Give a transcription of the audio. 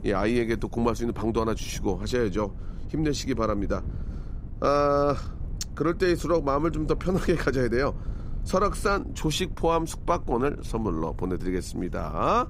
예, 아이에게 또 공부할 수 있는 방도 하나 주시고 하셔야죠. 힘내시기 바랍니다. 아, 그럴 때일수록 마음을 좀더 편하게 가져야 돼요. 설악산 조식포함 숙박권을 선물로 보내드리겠습니다.